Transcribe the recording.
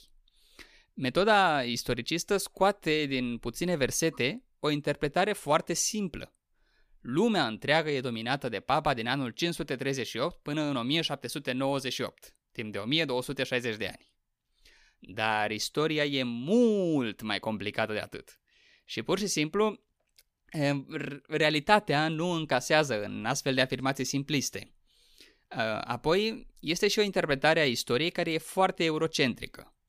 Metoda istoricistă scoate din puține versete o interpretare foarte simplă. Lumea întreagă e dominată de papa din anul 538 până în 1798, timp de 1260 de ani. Dar istoria e mult mai complicată de atât. Și pur și simplu, realitatea nu încasează în astfel de afirmații simpliste. Apoi, este și o interpretare a istoriei care e foarte eurocentrică.